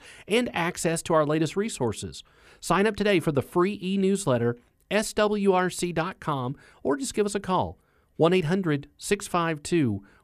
and access to our latest resources. Sign up today for the free e-newsletter swrc.com or just give us a call, 1-800-652-1144.